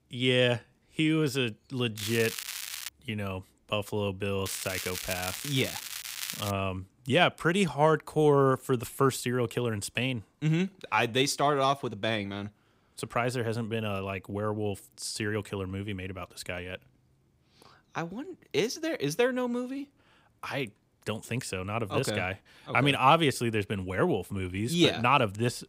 yeah he was a legit you know buffalo bill psychopath yeah um yeah pretty hardcore for the first serial killer in spain mhm i they started off with a bang man surprise there hasn't been a like werewolf serial killer movie made about this guy yet I wonder, is there is there no movie? I don't think so, not of this okay. guy. Okay. I mean, obviously, there's been werewolf movies, yeah. but not of this